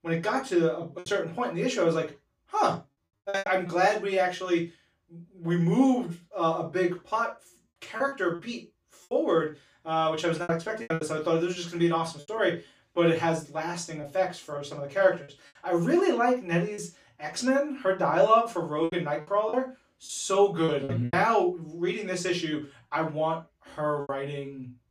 when it got to a, a certain point in the issue, I was like, huh. I, I'm glad we actually we moved uh, a big plot f- character beat forward, uh, which I was not expecting out of this. I thought it was just going to be an awesome story, but it has lasting effects for some of the characters. I really like Nettie's X Men, her dialogue for Rogue and Nightcrawler, so good. Mm-hmm. Like now, reading this issue, I want her writing.